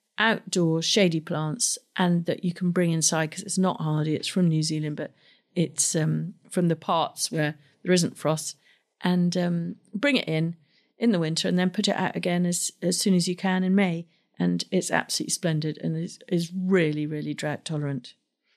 outdoor shady plants and that you can bring inside because it's not hardy, it's from New Zealand, but it's um, from the parts where there isn't frost and um, bring it in. In the winter, and then put it out again as, as soon as you can in May. And it's absolutely splendid and is, is really, really drought tolerant.